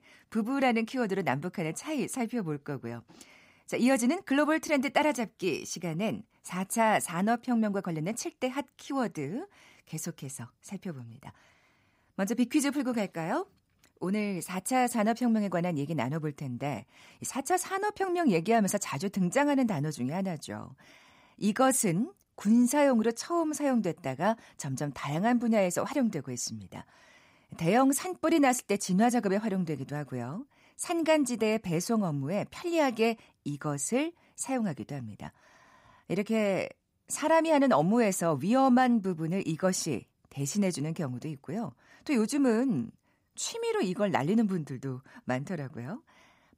부부라는 키워드로 남북한의 차이 살펴볼 거고요. 자, 이어지는 글로벌 트렌드 따라잡기 시간은 4차 산업혁명과 관련된 7대 핫 키워드 계속해서 살펴봅니다. 먼저 비퀴즈 풀고 갈까요? 오늘 4차 산업혁명에 관한 얘기 나눠볼 텐데 4차 산업혁명 얘기하면서 자주 등장하는 단어 중에 하나죠. 이것은 군사용으로 처음 사용됐다가 점점 다양한 분야에서 활용되고 있습니다. 대형 산불이 났을 때 진화 작업에 활용되기도 하고요. 산간지대의 배송 업무에 편리하게 이것을 사용하기도 합니다. 이렇게 사람이 하는 업무에서 위험한 부분을 이것이 대신해주는 경우도 있고요. 또 요즘은 취미로 이걸 날리는 분들도 많더라고요.